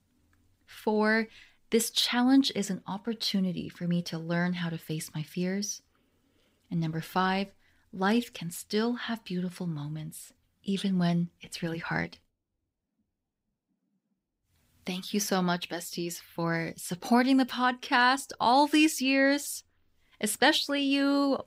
Four, this challenge is an opportunity for me to learn how to face my fears. And number five, life can still have beautiful moments even when it's really hard. Thank you so much, besties, for supporting the podcast all these years, especially you,